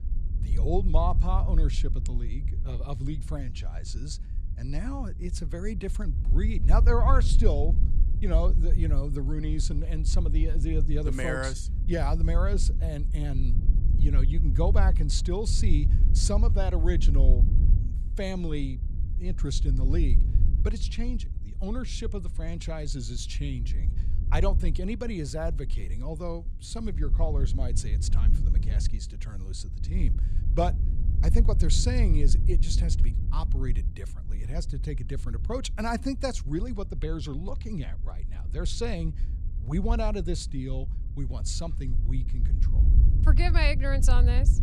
the old Mapa ownership of the league of, of league franchises and now it's a very different breed now there are still you know the you know the roonies and and some of the the, the other the Maras. folks yeah the Maras. and and you know you can go back and still see some of that original family interest in the league but it's changing the ownership of the franchises is changing i don't think anybody is advocating although some of your callers might say it's time for the McCaskies to turn loose of the team but I think what they're saying is it just has to be operated differently. It has to take a different approach, and I think that's really what the Bears are looking at right now. They're saying we want out of this deal. We want something we can control. Forgive my ignorance on this,